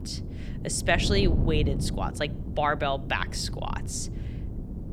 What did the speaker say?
especially weighted squats like barbell back squats